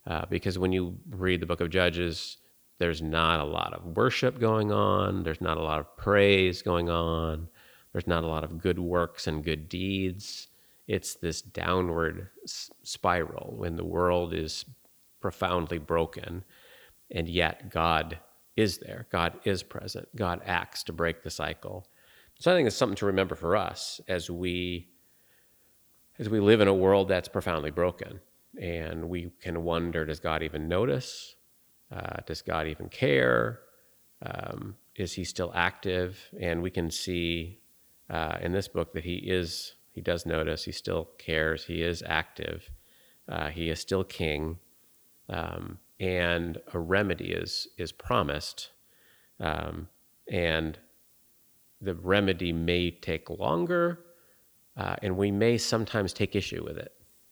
Uh, because when you read the book of Judges, there's not a lot of worship going on, there's not a lot of praise going on, there's not a lot of good works and good deeds. It's this downward spiral when the world is profoundly broken, and yet God is there god is present god acts to break the cycle so i think it's something to remember for us as we as we live in a world that's profoundly broken and we can wonder does god even notice uh, does god even care um, is he still active and we can see uh, in this book that he is he does notice he still cares he is active uh, he is still king um, and a remedy is is promised, um, and the remedy may take longer, uh, and we may sometimes take issue with it.